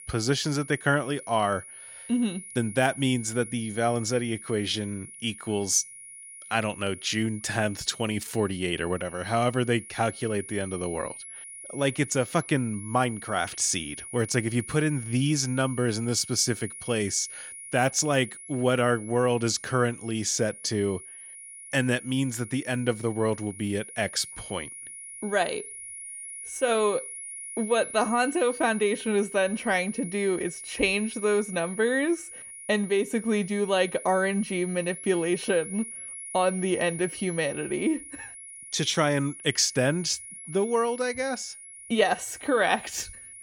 positions that they currently are, mm-hmm. then that means that the Valenzetti equation equals, I don't know, June 10th, 2048, or whatever, however they calculate the end of the world like it's a fucking minecraft seed where it's like if you put in these numbers in this specific place that's like what our world is currently set to and that means that the end of the world will be at x point right so what the hanzo foundation is then trying to do is change those numbers and basically do like rng manipulation on the end of humanity to try and extend the world i guess Yes, correct.